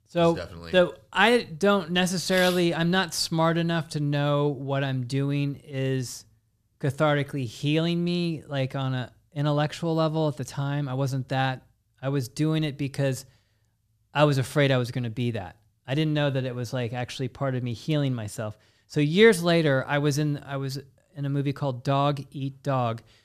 so, definitely- so, I don't necessarily. I'm not smart enough to know what I'm doing is cathartically healing me, like on a intellectual level. At the time, I wasn't that. I was doing it because I was afraid I was going to be that. I didn't know that it was like actually part of me healing myself. So years later, I was in I was in a movie called Dog Eat Dog,